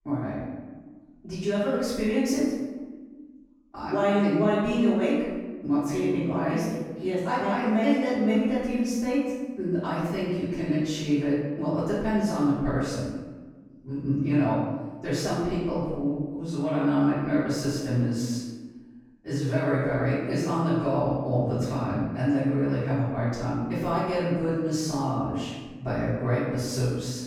Right. Did you ever experience it I, while, I mean, while being awake, while being sleeping, awake. obviously. Yes. I, like I medita- think meditative state. I think you can achieve it. Well, it depends on the person. You know. There's some people who whose autonomic nervous system is is very very is on the go all the time, and they really have a hard time. If I get a good massage by a great masseuse,